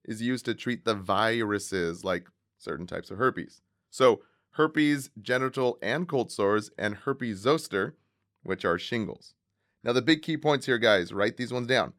is used to treat the viruses, like certain types of herpes. So, herpes, genital and cold sores, and herpes zoster, which are shingles. Now, the big key points here, guys, write these ones down.